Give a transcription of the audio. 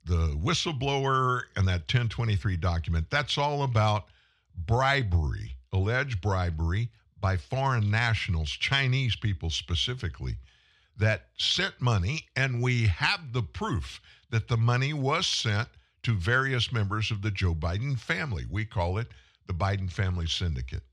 The whistleblower and that 1023 document, that's all about bribery, alleged bribery. By foreign nationals, Chinese people specifically, that sent money, and we have the proof that the money was sent to various members of the Joe Biden family. We call it the Biden family syndicate.